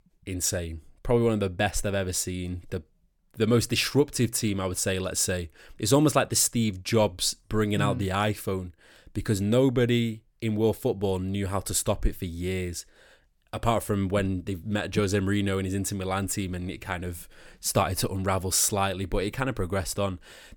insane probably one of the best i've ever seen the the most disruptive team i would say let's say it's almost like the steve jobs bringing mm. out the iphone because nobody in world football knew how to stop it for years Apart from when they met Jose Marino and his Inter Milan team, and it kind of started to unravel slightly, but it kind of progressed on.